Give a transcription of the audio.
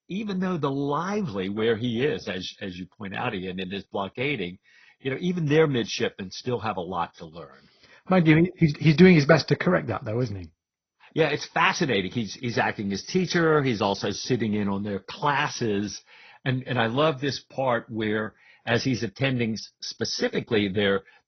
even though the lively where he is, as as you point out, Ian, in this blockading, you know, even their midshipmen still have a lot to learn. Mind you, he's, he's doing his best to correct that, though, isn't he? Yeah, it's fascinating. He's he's acting as teacher. He's also sitting in on their classes. And and I love this part where, as he's attending specifically their